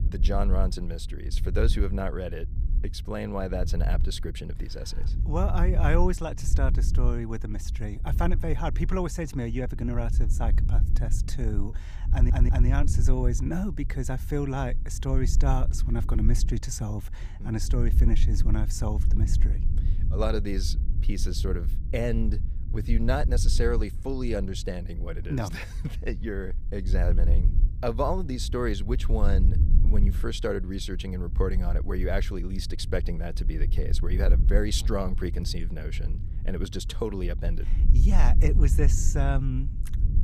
The John Ronson Mysteries. For those who have not read it, Explain why that's an apt description of these essays. Well, I, I always like to start a story with a mystery. I find it very hard. People always say to me, Are you ever going to write a psychopath test, too? And the answer is always no, because I feel like a story starts when I've got a mystery to solve mm-hmm. and a story finishes when I've solved the mystery. A lot of these pieces sort of end with you not necessarily fully understanding what it is no. that you're examining. Of all of these stories, which one? When you first started researching and reporting on it, were you actually least expecting that to be the case, where you had a very strong preconceived notion, and it was just totally upended? yeah, it was this um